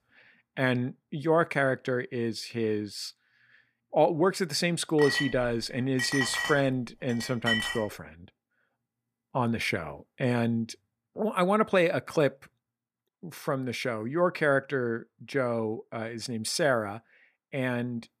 And your character is his. Works at the same school as he does and is his friend and sometimes girlfriend on the show. And I want to play a clip from the show. Your character, Joe, uh, is named Sarah, and